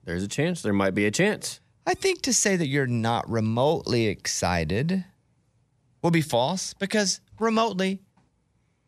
There's a chance. There might be a chance. I think to say that you're not remotely excited will be false because remotely